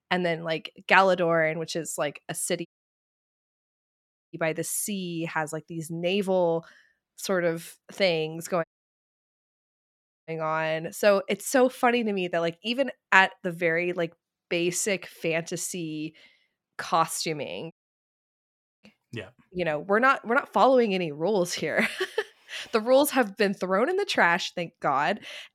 And then, like Galadorn, which is like a city by the sea, has like these naval sort of things going on. So it's so funny to me that like even at the very like basic fantasy costuming, yeah, you know we're not we're not following any rules here. The rules have been thrown in the trash, thank God.